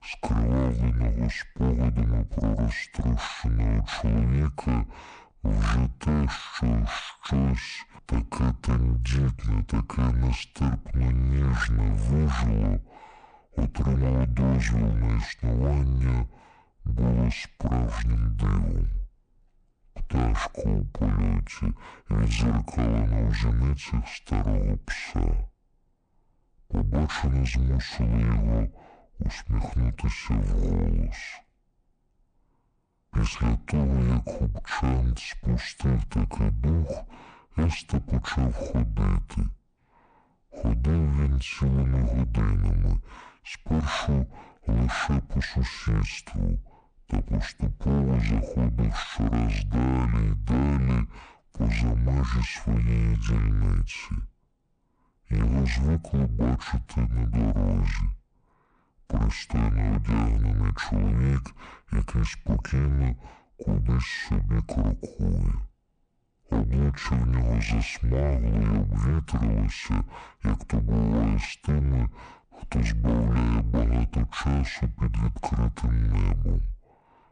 скривавленого спогадами про розтрощеного чоловіка, вже те, що щось таке тендітне, таке нестерпно ніжне вижило, отримало дозвіл на існування, було справжнім дивом. Пташка у польоті відзеркала на узіницях старого пса. Побачене змусило його усміхнутися вголос. Після того, як хубчант спустив такий дух, Еста почав ходити. Ходив він цілими годинами, спершу лише по сусідству, та поступово заходив щораз далі й далі поза межі своєї дільниці. Його звикли бачити на дорозі пристойно одягнений чоловік, який спокійно кудись собі крокує. Обличчя в нього засмагло й обвітрилося, як то буває, з тими, хто збавляє багато часу під відкритим небом,